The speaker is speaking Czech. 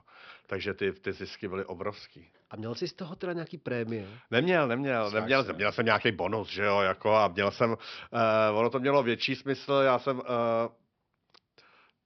Takže ty ty zisky byly obrovský. A měl jsi z toho teda nějaký prémie? Neměl, neměl. Měl ne? jsem nějaký bonus, že jo, jako a měl jsem, eh, ono to mělo větší smysl. Já jsem